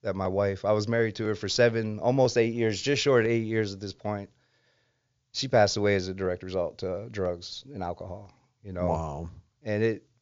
that my wife, I was married to her for seven, almost eight years, just short of eight years at this point. She passed away as a direct result to drugs and alcohol, you know. Wow. And it